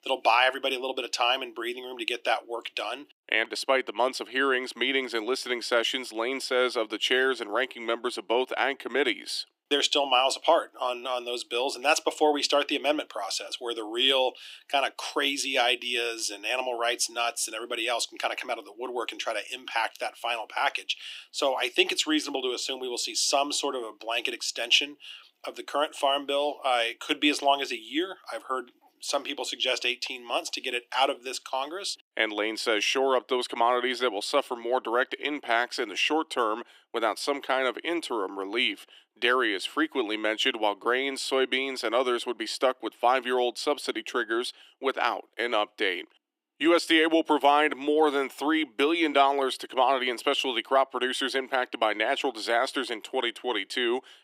that'll buy everybody a little bit of time and breathing room to get that work done. And despite the months of hearings, meetings and listening sessions, Lane says of the chairs and ranking members of both and committees, they're still miles apart on on those bills, and that's before we start the amendment process, where the real kind of crazy ideas and animal rights nuts and everybody else can kind of come out of the woodwork and try to impact that final package. So I think it's reasonable to assume we will see some sort of a blanket extension of the current farm bill. Uh, it could be as long as a year. I've heard. Some people suggest 18 months to get it out of this Congress. And Lane says shore up those commodities that will suffer more direct impacts in the short term without some kind of interim relief. Dairy is frequently mentioned, while grains, soybeans, and others would be stuck with five year old subsidy triggers without an update. USDA will provide more than $3 billion to commodity and specialty crop producers impacted by natural disasters in 2022.